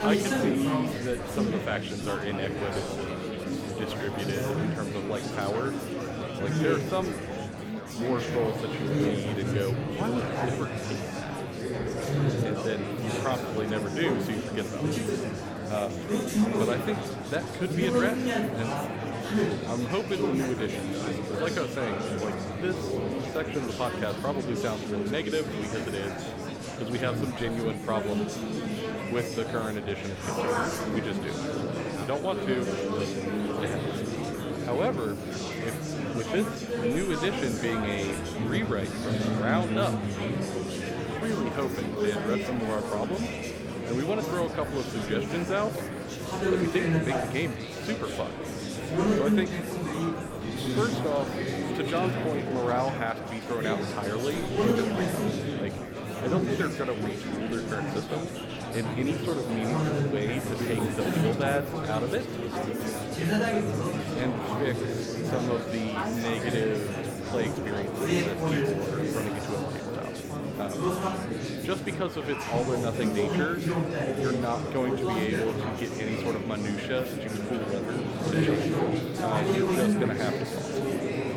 i could see that some of the factions are inequitously distributed in terms of like power like there are some war scrolls that you read and go why would i ever take that and then you promptly never do so you forget about them um, but i think that could be addressed and I'm hoping the new edition does, because like I was saying, like this section of the podcast probably sounds really negative because it is, because we have some genuine problems with the current edition of Kill Team. We just do. We don't want to, but it happened. However, if with this new edition being a rewrite from the ground up, we're really hoping they address some of our problems. And we want to throw a couple of suggestions out that we think could make the game super fun. So, I think first off, to John's point, morale has to be thrown out entirely and just redone. Like, I don't think they're going to retool their current system in any sort of meaningful way to take the feel bads out of it and fix some of the negative play experiences that people are running into on the tabletop. Um, just because of its all or nothing nature you're not going to be able to get any sort of minutiae that you could pull levers to change. Uh, you're just going to have to toss it,